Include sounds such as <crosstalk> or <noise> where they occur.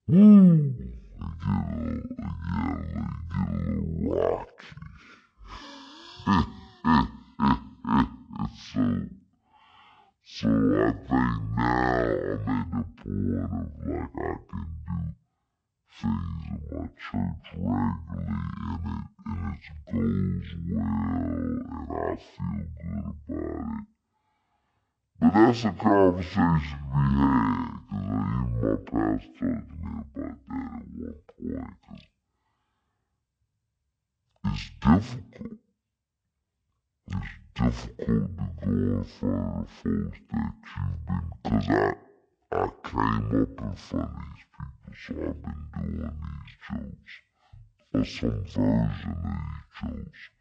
whoo you again get a little rocky <laughs> so so i think now i'm at the point of like i can do things in my church regularly and it and it goes well and i feel good about it but that's a conversation to be had because even my pastor talked to me about that at one point because it's difficult it's difficult to go in front of the folks that you've been because i I came up in front of these people, so I've been doing these jokes, or some version of these jokes,